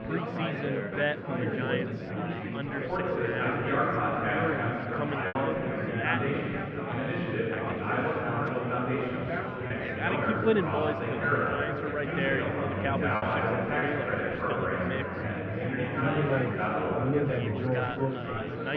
preseason bet on the Giants uh, under six and a half wins has come and gone like that. Um, so you got to keep winning, boys, because the Giants are right there. Even though the Cowboys are six and three, like they're still in the mix. Um, but the Eagles got a, a